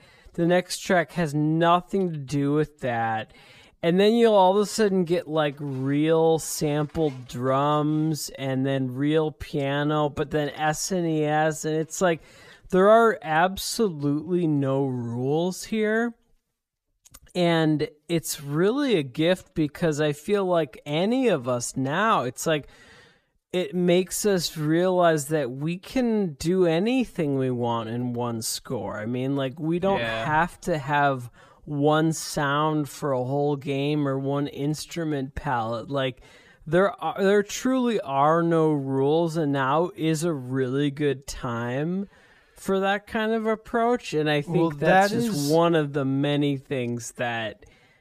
the next track has nothing to do with that. And then you'll all of a sudden get like real sampled drums and then real piano, but then SNES. And it's like, there are absolutely no rules here. And it's really a gift because I feel like any of us now, it's like it makes us realize that we can do anything we want in one score. I mean, like, we don't yeah. have to have one sound for a whole game or one instrument palette. Like there are there truly are no rules and now is a really good time for that kind of approach. And I think well, that's that is, just one of the many things that